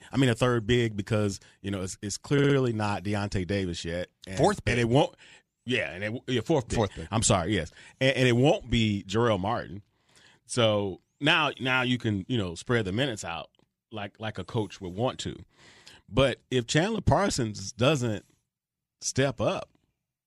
I mean a third big because you know it's, it's clearly not Deontay Davis yet. And, fourth big, and it won't. Yeah, and it yeah, fourth. Pick. Fourth big. I'm sorry. Yes, and, and it won't be Jarrell Martin. So now, now you can you know spread the minutes out like like a coach would want to. But if Chandler Parsons doesn't step up